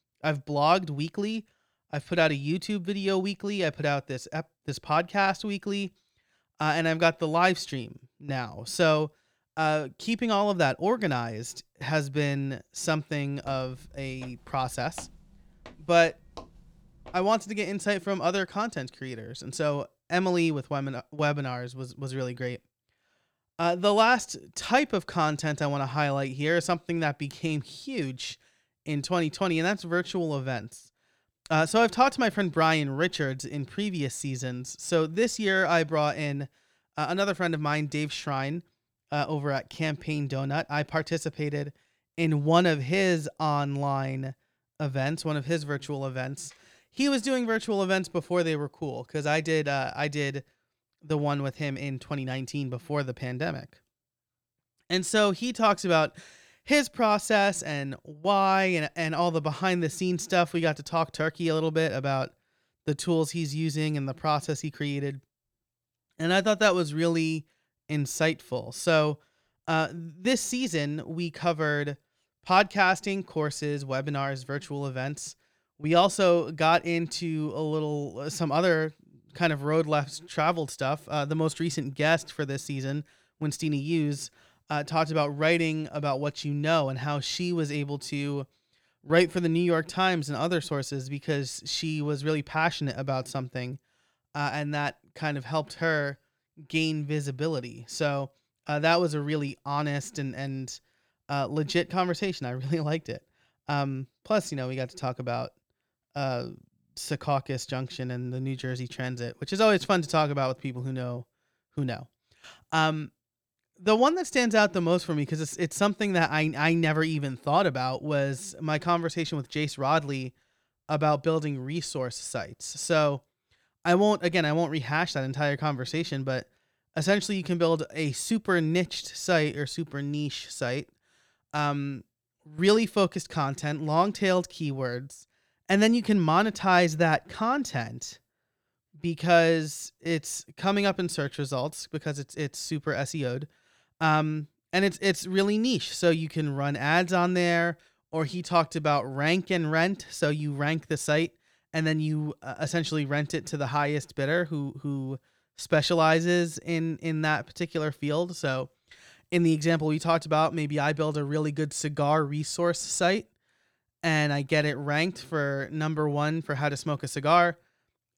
I've blogged weekly, I've put out a YouTube video weekly, I put out this ep- this podcast weekly, uh, and I've got the live stream now. So. Uh, keeping all of that organized has been something of a process, but I wanted to get insight from other content creators. And so, Emily with webina- webinars was was really great. Uh, the last type of content I want to highlight here is something that became huge in 2020, and that's virtual events. Uh, so, I've talked to my friend Brian Richards in previous seasons. So, this year I brought in uh, another friend of mine, Dave Shrine. Uh, over at Campaign Donut, I participated in one of his online events, one of his virtual events. He was doing virtual events before they were cool, because I, uh, I did, the one with him in 2019 before the pandemic. And so he talks about his process and why and and all the behind the scenes stuff. We got to talk Turkey a little bit about the tools he's using and the process he created, and I thought that was really. Insightful. So, uh, this season, we covered podcasting, courses, webinars, virtual events. We also got into a little uh, some other kind of road left traveled stuff. Uh, the most recent guest for this season, Winstini Hughes, uh, talked about writing about what you know and how she was able to write for the New York Times and other sources because she was really passionate about something. Uh, and that kind of helped her gain visibility. So uh, that was a really honest and and uh, legit conversation. I really liked it. Um, plus, you know we got to talk about uh, Secaucus Junction and the New Jersey Transit, which is always fun to talk about with people who know who know. Um, the one that stands out the most for me because it's, it's something that I I never even thought about was my conversation with Jace Rodley about building resource sites. So, I won't again. I won't rehash that entire conversation, but essentially, you can build a super niched site or super niche site, um, really focused content, long-tailed keywords, and then you can monetize that content because it's coming up in search results because it's it's super SEO'd um, and it's it's really niche. So you can run ads on there, or he talked about rank and rent. So you rank the site. And then you uh, essentially rent it to the highest bidder who who specializes in, in that particular field. So, in the example we talked about, maybe I build a really good cigar resource site, and I get it ranked for number one for how to smoke a cigar,